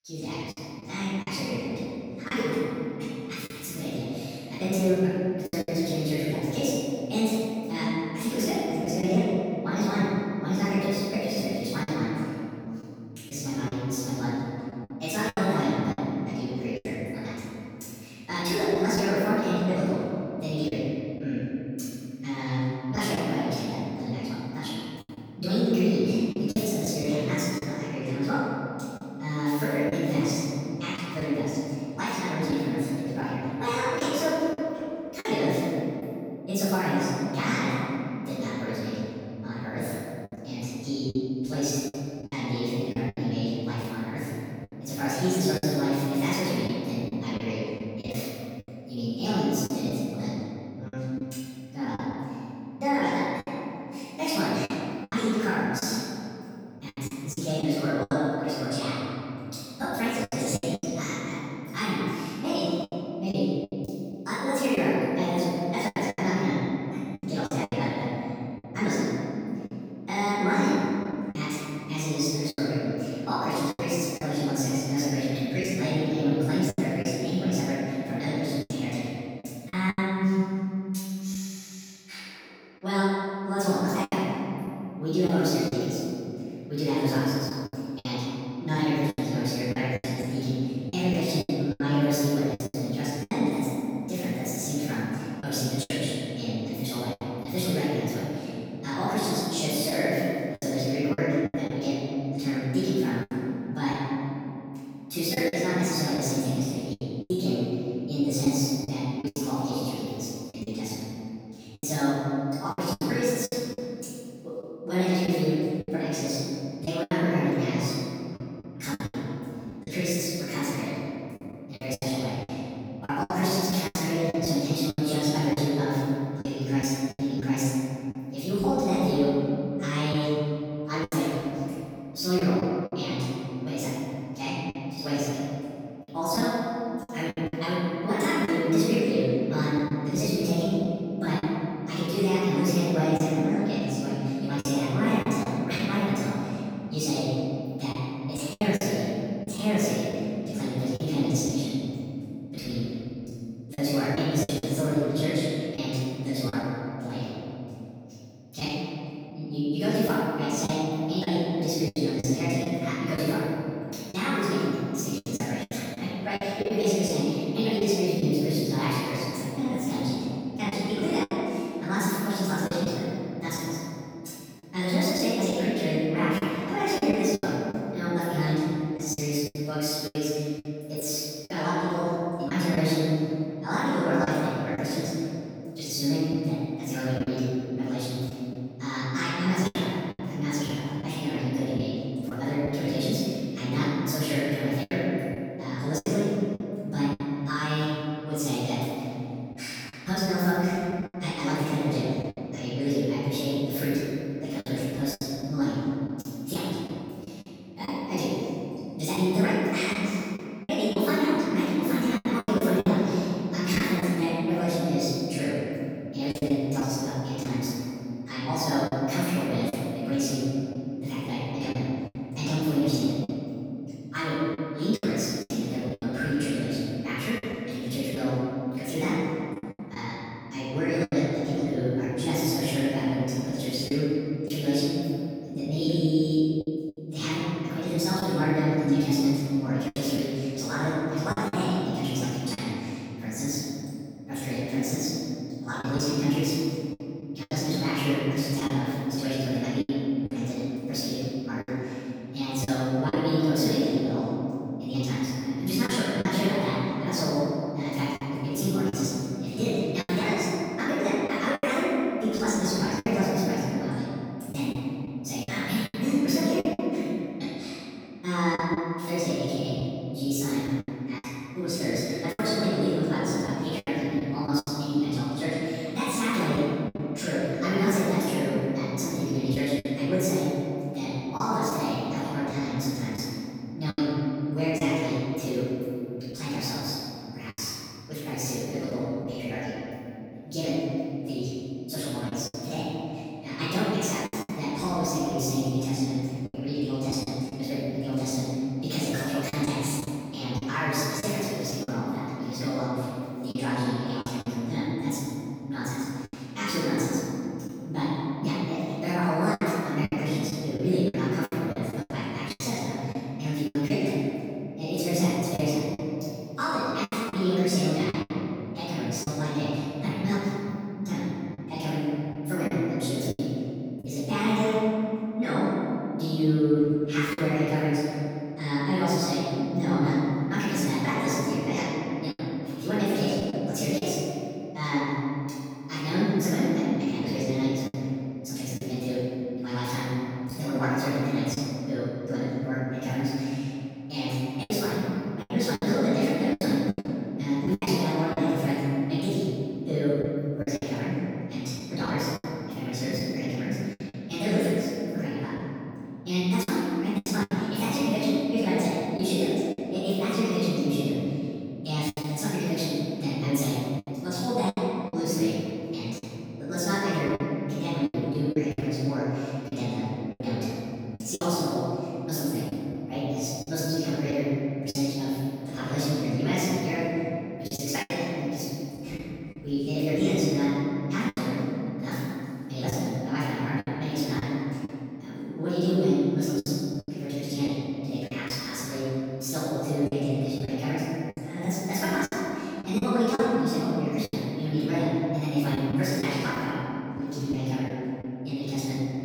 Cue the daggers. I actually agree with that one too. I'm good with that. I think that's a good idea. I've been to a conservative Presbyterian church where that was the case, and uh, I think it was good. I think it was a good idea. Wine is wine. Wine is not grape juice. Grape juice is grape juice. Wine is wine. This is my body. This is my blood. It's not a hill to die on, but I do agree with her on that. Uh, tulip, unless you're reformed and biblical, then you'd agree. Hmm. Uh, i'm not sure i quite understand that linda maxwell not sure dwayne green the gifts of the spirit have not ceased well i agree with that one as well uh, further invest at further invest life did not originate from earth it was brought here well okay so kind of insofar as god did not originate on earth and he placed Adam and Eve in the garden, and he made life on earth. Insofar as he's the source of life, if that's what you mean, then I would agree. If you mean aliens did it, well, then mm, don't know about that. Don't know about that. Next one I eat carbs at zk underscore rollup underscore chad. Pope Francis is a Satanist. Ah, I don't, I don't know. Maybe, maybe. Uh, let's hear your argument. Uh, that's what that's what I would say. I'm not gonna get all stabby about it, but I'm listening. Uh, Ryan at as it is underscore written, all Christians are priests. Revelation 1.6. No separation between priest and laity. And anyone who claims that they're a priest in any way separate from another Christian is a heretic. Um. Well, let's hold on. Let's back up. We do have overseers and deacons. We do have those offices. And not every Christian is an overseer. Not every Christian is a deacon. Every Christian might oversee what it is that's been entrusted to them, but that's different. That's distinct from overseeing the church in an official way, an officially recognized way. Uh, all Christians should serve. And so there's a Greek word that we get. The term deacon from, but to serve is not necessarily the same thing as to be a deacon in the sense that we see qualifications for deacons in the New Testament. And so all Christians are priests. What did I just read for you from Exodus? They were not regarded as common people, the priests were consecrated. In a very special way. Are all Christians consecrated so intentionally just by virtue of believing in Christ, being in Christ? If you hold to that view, I I would say slow your roll and wait a second. Okay? Just wait a second. Also, I would I would want to talk with you and disagree with you on the position you're taking, but I could do that in a loose-handed way and say, "Oh, well, okay, I can see why you might say that right up until right, right up until you say that it's heresy, it's heresy to claim that there's any kind of a distinction between those who are in positions of authority in the church and those who are the laity." Okay? You you, you go too far, right? To say anybody who disagrees with you on this is a heretic. you go too far. now who's making distinctions and separations? right. you're basically saying anybody who disagrees with me who's a christian is not actually a christian. it's like, eh, that's kind of a cheat. kind of a cheat. people do that on lots of questions, lots of issues, but not so fast. Uh, there's no such thing as a pre-trib rapture. i would actually agree with this as well. i know left behind as a series of books, movies, it's Got a lot of people in my generation, a lot of people who are alive today who are Christians, just assuming that that's the only way to read Revelation. Uh, I I'm not so sure about that. I'm not so sure about that. I think an argument could be made for other interpretations. I am not so sure which one I favor uh, holistically, but I would say that post mill folk. I, I like the cut of their jib. I really do. I appreciate the fruit that comes with post millennial theology. Uh, I do. Does that mean that they're right? Uh, maybe. We'll find out, right? We'll find out. I'm okay with finding out. I'm confident that Revelation is true in everything that it tells us about the end times. I am also comfortable with embracing. The fact that I, I don't know. I don't fully understand it. I would lean towards saying that there will be no pre tribulation rapture. I think the church will go through that. Uh, I worry a little bit that people who are just so sure God wouldn't put the church through the tribulation, that maybe they haven't acquainted themselves with martyrdom in the New Testament or in church history, there's a lot of it. there's a lot of it today in countries like china, for instance, north korea, for instance, a lot of middle eastern countries. god doesn't just rapture christians out of situations where they might be tormented, persecuted, martyred. and so why would we go assuming that he will in the end times? i'm, I'm just not sure. i'm not sure about that. i'm not sold. Uh, in fact, it would seem more consistent if he didn't now if he does i'm good with that I, I would rather be pleasantly surprised very pleasantly surprised to put it mildly than say oh man really we're still here uh, thursday aka g Syme at who was thurs unfortunately believing what the bible says about patriarchy in almost any evangelical church that's sadly true i would not say that that's true at Summit View Community Church, I would say that all of us today have a hard time sometimes knowing where exactly to plant ourselves, perhaps, with regards to biblical patriarchy, given the social mores today. Uh, I don't accept that Paul was saying what he was saying in the New Testament, what we read in the Old Testament, it was written in the Old Testament. Because of cultural context and ours is different, so we can just ignore all of that. We can just go along with the androgyny and egalitarianism. No, no, that's nonsense. Absolute nonsense. But yeah, it, there are a lot of American Christians who really are not comfortable with what the Bible actually says about male and female. He created them. It's very sad. It's very sad. Alden at mediocre sale guy head coverings still apply today all right well timeout head covering for women i'm sure that's what you mean is it a bad idea no do you have to wear head coverings uh, i would also say no i'm not, not convinced of that but i would listen to you i mean am you know if, if you want to make the case let's hear the case um, i've known some women I, my dad was raised mennonite so some things that we've been to in my lifetime, there were more conservative Mennonites who the women wore head coverings, and it was fine, right? It was fine. It was a little bit different, but it was fine. Uh, we've actually got Lauren and I have a friend Meg Dickey, who wears a head covering, and her daughters, if memory serves, wear head coverings, and they're Lutherans for crying out loud, and that's fine. Right? That's fine. If that's your conviction, here's what I would say you should do it. If that's your conviction, then you should do it. If that's not your conviction, then I would say let's hold that loosely and let's not either condemn women who do wear head coverings or condemn them who don't. See also the whole Muslim thing, right? As Muslims become a greater percentage of. The population here in the U.S. and in Europe, which is expected, because we native Europeans are not having children enough. Many of us—I mean, my wife and I are—but many of us are not. Uh, what do you do when Muslims convert to Christianity? Do they perhaps, possibly, still hold to the idea that they should wear head coverings? Uh, that's that's quite possible. And then, what will you tell them? Will you say, "Oh, you're a Christian now. You don't need to wear that." And then they find verses that actually talk about women keeping their head covered in the New Testament.